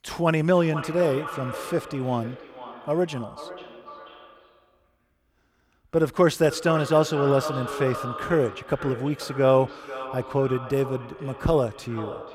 20 million today from 51 originals. But of course, that stone is also a lesson in faith and courage. A couple of weeks ago, I quoted David McCullough to you.